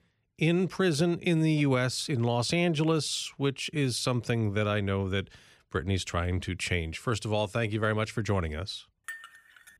in prison in the U.S. in Los Angeles, which is something that I know that brittany's trying to change first of all thank you very much for joining us